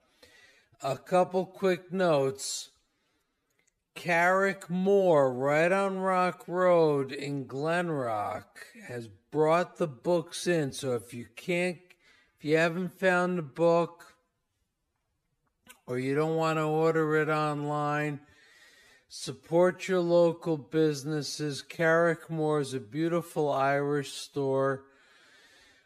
A couple quick notes: Carrick Moore, right on Rock Road in Glenrock, has brought the books in. So if you can't, if you haven't found a book, or you don't want to order it online. Support your local businesses. Carrick is a beautiful Irish store